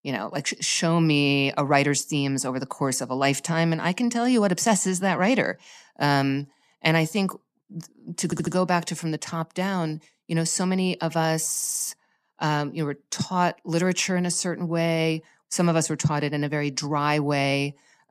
You know, like sh- show me a writer's themes over the course of a lifetime, and I can tell you what obsesses that writer. Um, and I think th- to go back to from the top down, you know, so many of us um you know, were taught literature in a certain way. Some of us were taught it in a very dry way.